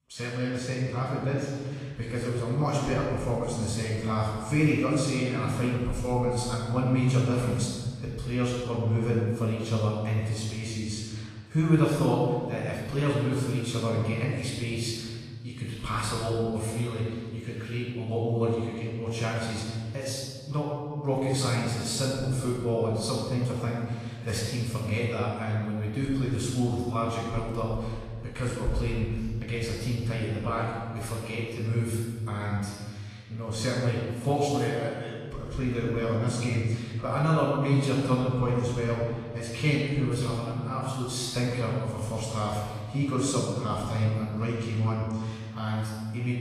certainly in the second half it did because it was a much better performance in the second half very gutsy and a fighting performance and one major difference the players were moving for each other into spaces who would have thought that if players move for each other and get into space you could pass a lot more freely you could create a lot more you could get more chances it's not rocket science it's simple football and sometimes i think this team forget that and when we do play the slow lethargic build-up because we're playing against a team tight at the back we forget to move and you know certainly fortunately it played out well in this game but another major turning point as well is kent who was having an absolute stinker of a first half he got subbed at half time and wright came on and he